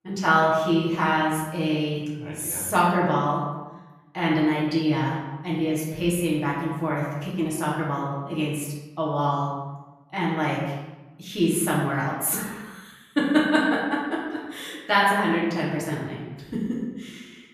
until he has a an idea. soccer ball and an idea, and he is pacing back and forth, kicking a soccer ball against a wall, and like he's somewhere else. That's 110%